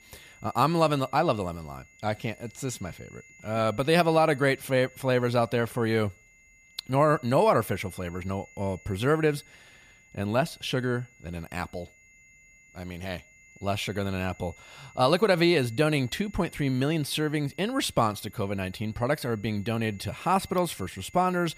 Uh, I'm loving. The, I love the lemon lime. I can't. It's just my favorite. Uh, but they have a lot of great fa- flavors out there for you. no, no artificial flavors. No uh, preservatives, and less sugar than an apple. I mean, hey. Less sugar than an apple. Uh, Liquid IV is donating 2.3 million servings in response to COVID 19. Products are being donated to hospitals, first responders,